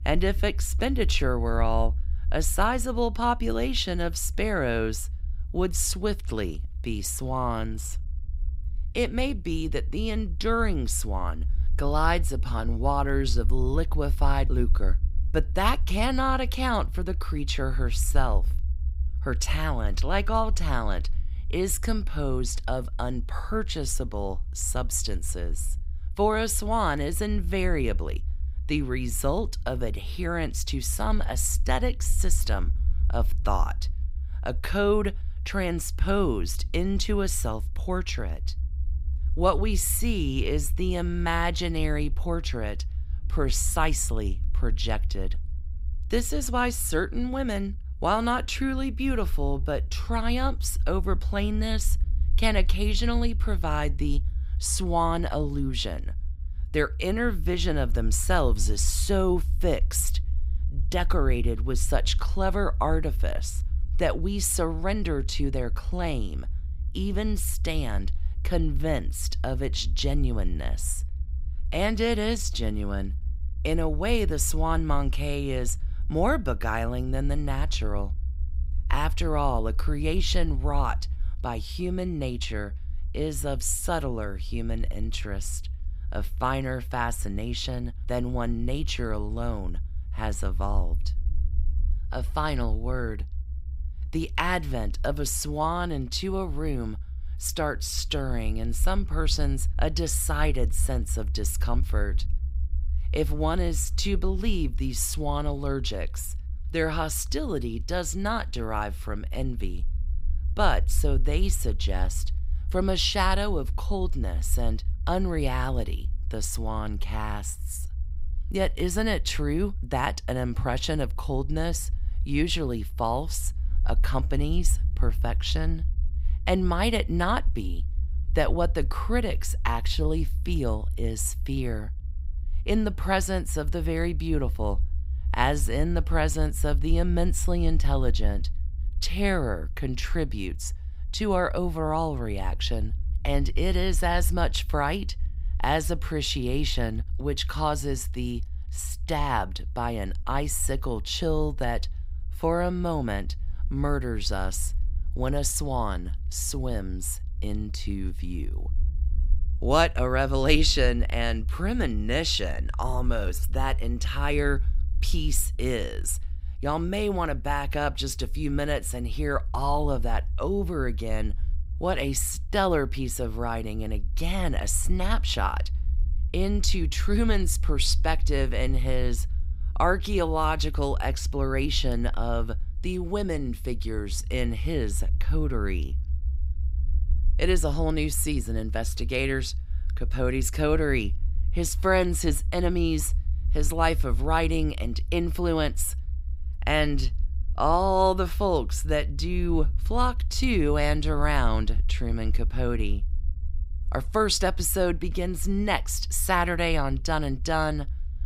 And if expenditure were all a sizable population of sparrows would swiftly be swans. It may be that the enduring swan glides upon waters of liquefied lucre, but that cannot account for the creature herself. Her talent, like all talent, is composed of unpurchasable substances, for a swan is invariably. The result of adherence to some aesthetic system of thought, a code transposed into a self portrait. What we see is the imaginary portrait precisely projected. This is why certain women, while not truly beautiful but triumphs over plainness, can occasionally provide the swan illusion. Their inner vision of themselves is so fixed, decorated with such clever artifice that we surrender to their claim, even stand convinced of its genuineness. And it is genuine. In a way the swan monkey is more beguiling than the natural. After all, a creation wrought by human nature is of subtler human interest a finer fascination than one nature alone has evolved a final word the advent of a swan into a room starts stirring in some persons a decided sense of discomfort if one is to believe these swan allergics their hostility does not derive from envy but so they suggest from a shadow of coldness and Unreality the swan casts. Yet isn't it true that an impression of coldness, usually false, accompanies perfection? And might it not be that what the critics actually feel is fear? In the presence of the very beautiful, as in the presence of the immensely intelligent, terror contributes to our overall reaction. And it is as much fright as appreciation which causes the stabbed by an icicle chill that, for a moment, murders us when a swan swims into view. What a revelation and premonition almost that entire piece is. Y'all may wanna back up just a few minutes and hear all of that over again. What a stellar piece of writing, and again, a snapshot into Truman's perspective in his archaeological exploration of the women figures in his coterie. It is a whole new season, investigators. Capote's coterie, his friends, his enemies, his life of writing and influence, and all the folks that do flock to and around Truman Capote. Our first episode begins next Saturday on Done and Done.